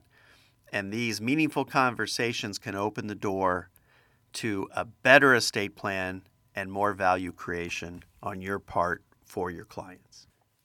and these meaningful conversations can open the door to a better estate plan and more value creation on your part for your clients.